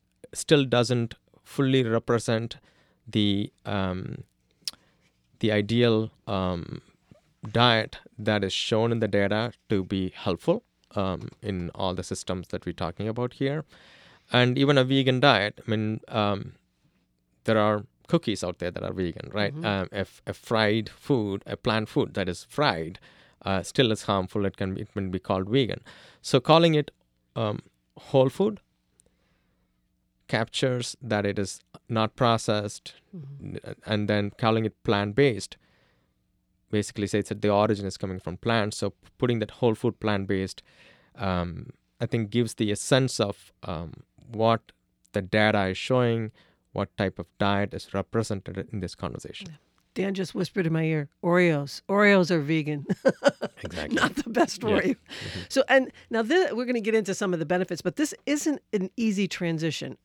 still doesn't fully represent the um, the ideal. Um, Diet that is shown in the data to be helpful um, in all the systems that we're talking about here, and even a vegan diet. I mean, um, there are cookies out there that are vegan, right? Mm-hmm. Um, if a fried food, a plant food that is fried, uh, still is harmful, it can it can be called vegan. So calling it um, whole food captures that it is not processed, mm-hmm. and then calling it plant based. Basically, it says that the origin is coming from plants. So, putting that whole food plant based, um, I think, gives the a sense of um, what the data is showing, what type of diet is represented in this conversation. Yeah. Dan just whispered in my ear, "Oreos. Oreos are vegan." Exactly. Not the best Oreo. Yeah. Mm-hmm. So and now this, we're going to get into some of the benefits, but this isn't an easy transition.